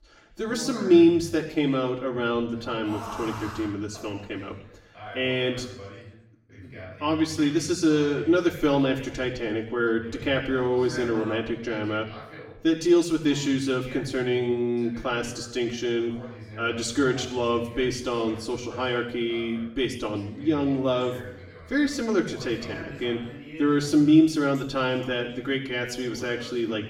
There were some memes that came out around the time of 2013 when this film came out, and obviously, this is a, another film after titanic where dicaprio is in a romantic drama that deals with issues of concerning class distinction, uh, discouraged love based on social hierarchy, based on young love, very similar to titanic. and there were some memes around the time that the great gatsby was actually